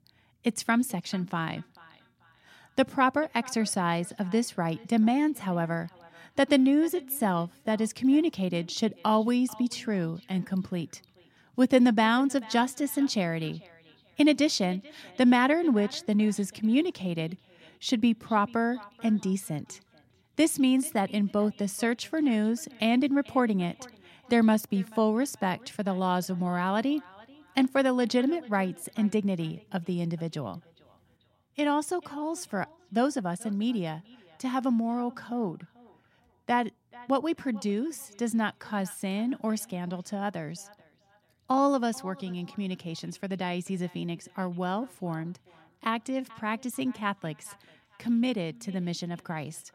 It's from Section 5. The proper exercise of this right demands, however, that the news itself that is communicated should always be true and complete within the bounds of justice and charity, in addition, the matter in which the news is communicated should be proper and decent. This means that in both the search for news and in reporting it, there must be full respect for the laws of morality and for the legitimate rights and dignity of the individual. It also calls for those of us in media to have a moral code. That what we produce does not cause sin or scandal to others. All of us working in communications for the Diocese of Phoenix are well formed, active, practicing Catholics committed to the mission of Christ.